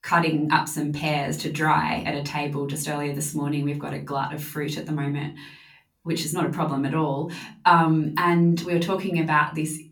cutting up some pears to dry at a table just earlier this morning we've got a glut of fruit at the moment which is not a problem at all um, and we were talking about this